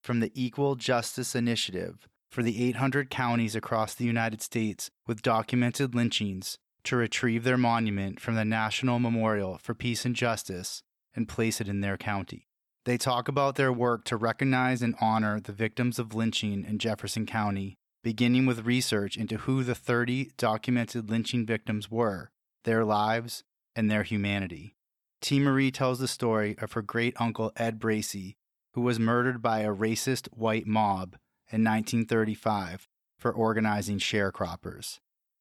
from the Equal Justice Initiative for the 800 counties across the United States with documented lynchings to retrieve their monument from the national memorial for peace and justice and place it in their county. they talk about their work to recognize and honor the victims of lynching in jefferson county, beginning with research into who the 30 documented lynching victims were, their lives and their humanity. t. marie tells the story of her great uncle ed bracy, who was murdered by a racist white mob in 1935 for organizing sharecroppers.